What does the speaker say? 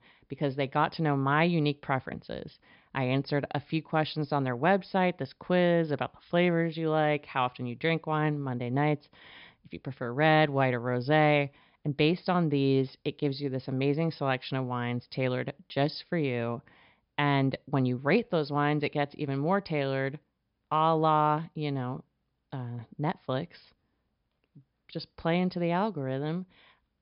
because they got to know my unique preferences. I answered a few questions on their website, this quiz about the flavors you like, how often you drink wine, Monday nights, if you prefer red, white, or rose. And based on these, it gives you this amazing selection of wines tailored just for you. And when you rate those wines, it gets even more tailored, a la, you know, uh, Netflix. Just play into the algorithm.